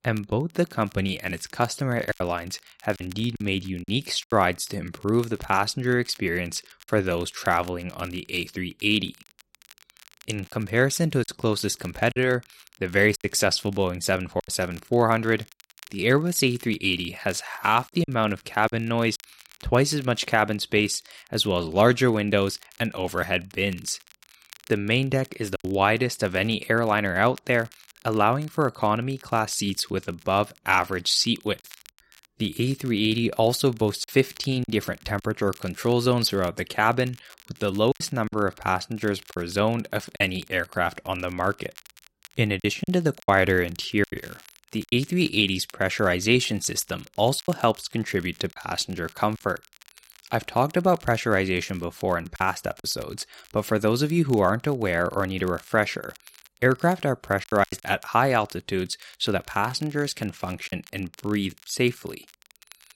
and both the company and its customer airlines have indeed made unique strides to improve the passenger experience for those traveling on the A380. In comparison to its closest competitor, the very successful Boeing 747 400, the Airbus A380 has half the amount of cabin noise, twice as much cabin space, as well as larger windows and overhead bins. The main deck is the widest of any airliner out there, allowing for economy class seats with above average seat width. The A380 also boasts 15 different temperature control zones throughout the cabin, with the lowest number of passengers per zone of any aircraft on the market. In addition to the quieter interior, the A380's pressurization system also helps contribute to passenger comfort. I've talked about pressurization before in past episodes, but for those of you who aren't aware or need a refresher, Aircraft are pressurized at high altitudes so that passengers can function and breathe safely.